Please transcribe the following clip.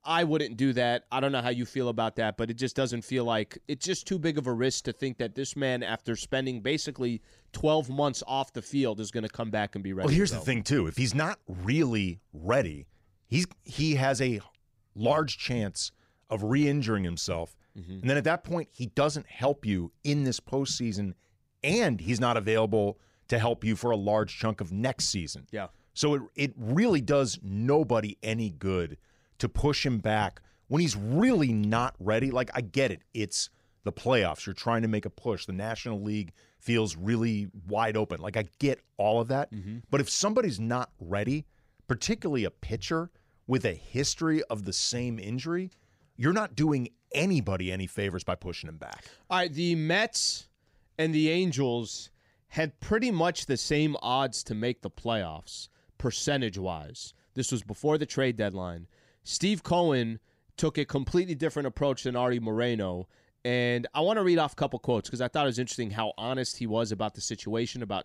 I wouldn't do that. I don't know how you feel about that, but it just doesn't feel like it's just too big of a risk to think that this man, after spending basically 12 months off the field, is going to come back and be ready. Well, oh, here's to go. the thing, too: if he's not really ready, he's he has a large chance of re-injuring himself, mm-hmm. and then at that point, he doesn't help you in this postseason, and he's not available. To help you for a large chunk of next season. Yeah, so it it really does nobody any good to push him back when he's really not ready. Like I get it; it's the playoffs. You're trying to make a push. The National League feels really wide open. Like I get all of that. Mm-hmm. But if somebody's not ready, particularly a pitcher with a history of the same injury, you're not doing anybody any favors by pushing him back. All right, the Mets and the Angels. Had pretty much the same odds to make the playoffs percentage wise. This was before the trade deadline. Steve Cohen took a completely different approach than Ari Moreno. And I want to read off a couple quotes because I thought it was interesting how honest he was about the situation, about